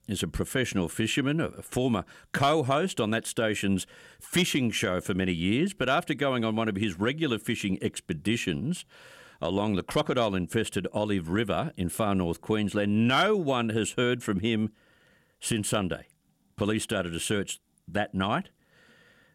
is a professional fisherman, a former co host on that station's fishing show for many years, but after going on one of his regular fishing expeditions, Along the crocodile infested Olive River in far north Queensland. No one has heard from him since Sunday. Police started a search that night,